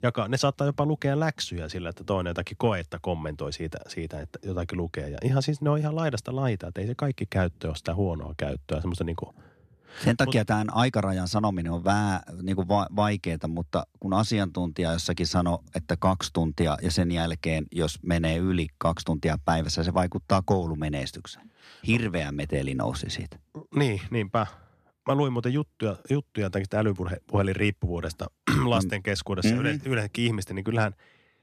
ja ne saattaa jopa lukea läksyjä sillä, että toinen jotakin koetta kommentoi siitä, siitä, että jotakin lukee. Ja ihan siis ne on ihan laidasta laitaa, että ei se kaikki käyttö ole sitä huonoa käyttöä. Semmoista niinku. Sen mut, takia mut... tämän aikarajan sanominen on vähän niinku va- vaikeeta, mutta kun asiantuntija jossakin sanoo, että kaksi tuntia ja sen jälkeen, jos menee yli kaksi tuntia päivässä, se vaikuttaa koulumenestykseen. Hirveä meteli nousi siitä. Niin, niinpä mä luin muuten juttuja, juttuja tästä älypuhelin riippuvuudesta mm. lasten keskuudessa mm-hmm. yleensä yleensäkin ihmisten, niin kyllähän